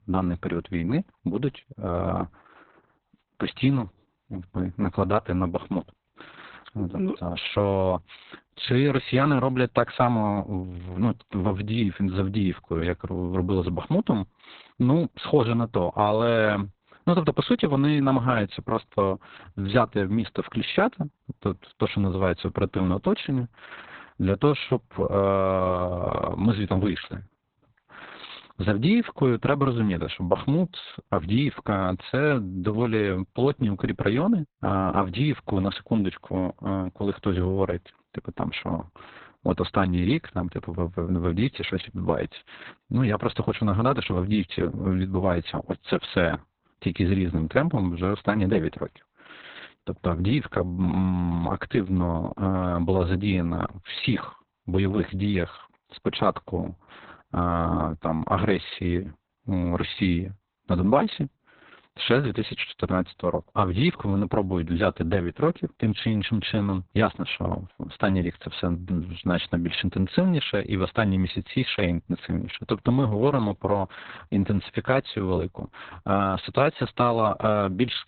в даний період війни, будуть постійно якби, накладати на бахмут. Ну... Тобто, що... Чи росіяни роблять так само в, ну, в Авдіїв, з Авдіївкою, як робили з Бахмутом? Ну, схоже на то. Але ну, тобто, по суті, вони намагаються просто взяти місто в кліщата, тобто те, то, що називається оперативне оточення, для того, щоб е, ми звідти вийшли. З Авдіївкою треба розуміти, що Бахмут, Авдіївка це доволі плотні укріп райони. Авдіївку, на секундочку, коли хтось говорить, типу, там, що от останній рік там, типу, в Авдіївці щось відбувається. Ну, я просто хочу нагадати, що в Авдіївці відбувається ось це все тільки з різним темпом, вже останні 9 років. Тобто Авдіївка активно була задіяна в всіх бойових діях спочатку. Там, агресії Росії на Донбасі ще з 2014 року. Авдіївку вони пробують взяти 9 років тим чи іншим чином. Ясно, що в останній рік це все значно більш інтенсивніше, і в останні місяці ще інтенсивніше. Тобто ми говоримо про інтенсифікацію велику ситуація стала більш